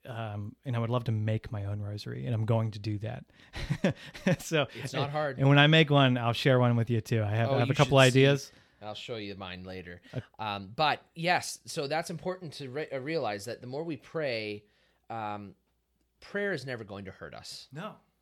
Um, and I would love to make my own rosary, and I'm going to do that. so it's not hard. And when I make one, I'll share one with you too. I have, oh, I have a couple ideas. See. I'll show you mine later. Uh, um, but yes, so that's important to re- realize that the more we pray, um, prayer is never going to hurt us. No,